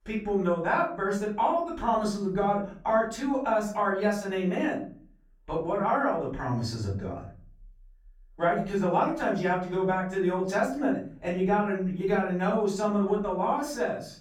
people know that verse that all the promises of God are to us are yes and amen. But what are all the promises of God, right? Because a lot of times you have to go back to the Old Testament and you gotta you gotta know some of what the law says